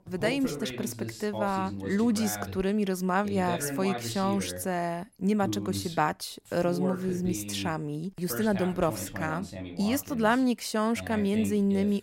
wydaje mi się też perspektywa ludzi, z którymi rozmawia w swojej książce Nie ma czego się bać, Rozmowy z Mistrzami, Justyna Dąbrowska. I jest to dla mnie książka między innymi